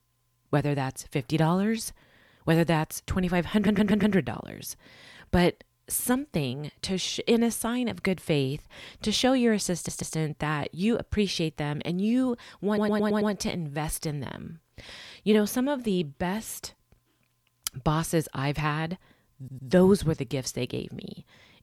whether that's fifty dollars whether that's twenty five hundred dollars but Something to sh- in a sign of good faith to show your assistant that you appreciate them and you want to invest in them. You know, some of the best bosses I've had, those were the gifts they gave me.